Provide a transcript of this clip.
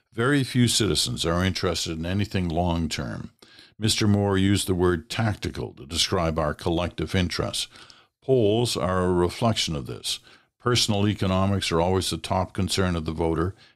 Very few citizens are interested in anything long term. Mr Moore used the word tactical to describe our collective interests. Polls are a reflection of this. Personal economics are always the top concern of the voter,